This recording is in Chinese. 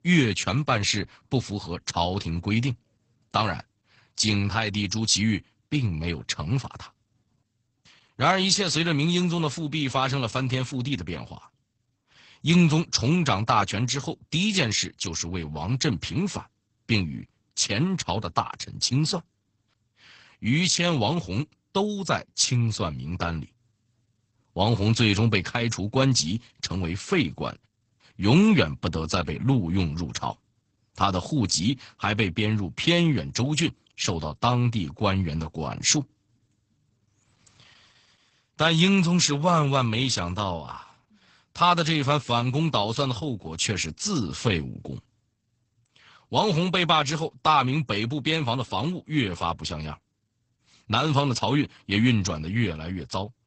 越权办事不符合朝廷规定，当然，景泰帝朱祁钰并没有惩罚他。然而，一切随着明英宗的复辟发生了翻天覆地的变化。英宗重掌大权之后，第一件事就是为王振平反，并与前朝的大臣清算。于谦、王宏都在清算名单里，王宏最终被开除官籍，成为废官。永远不得再被录用入朝，他的户籍还被编入偏远州郡，受到当地官员的管束。但英宗是万万没想到啊，他的这番反攻倒算的后果却是自废武功。王宏被罢之后，大明北部边防的防务越发不像样，南方的漕运也运转得越来越糟